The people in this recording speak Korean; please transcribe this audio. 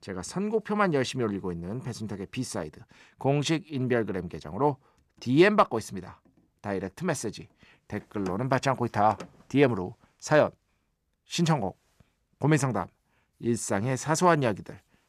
제가 선곡표만 열심히 올리고 있는 배승탁의 비사이드 공식 인별그램 개정으로 DM 받고 있습니다. 다이렉트 메시지, 댓글로는 받지 않고 있다. DM으로 사연, 신청곡, 고민 상담, 일상의 사소한 이야기들